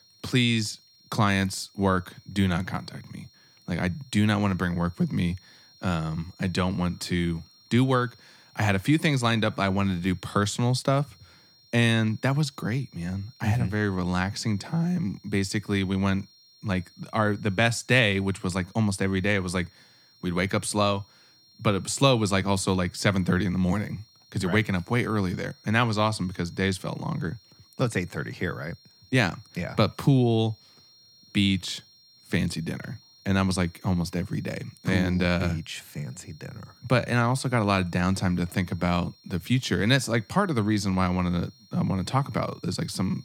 please clients work do not contact me like i do not want to bring work with me um, i don't want to do work i had a few things lined up i wanted to do personal stuff and that was great man mm-hmm. i had a very relaxing time basically we went like our the best day which was like almost every day it was like we'd wake up slow but it was slow it was like also like seven thirty in the morning because you're right. waking up way early there. And that was awesome because days felt longer. that's well, it's eight thirty here, right? Yeah. Yeah. But pool, beach, fancy dinner. And that was like almost every day. Pool, and uh beach, fancy dinner. But and I also got a lot of downtime to think about the future. And that's like part of the reason why I wanted to I wanna talk about is like some